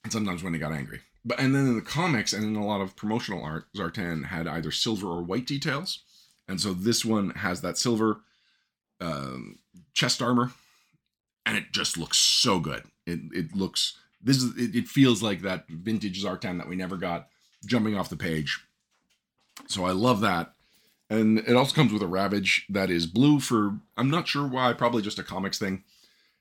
and sometimes when he got angry, but and then in the comics and in a lot of promotional art, Zartan had either silver or white details. And so this one has that silver, um, chest armor and it just looks so good. It, it looks this is it, it feels like that vintage Zartan that we never got jumping off the page. So I love that. And it also comes with a Ravage that is blue for I'm not sure why, probably just a comics thing.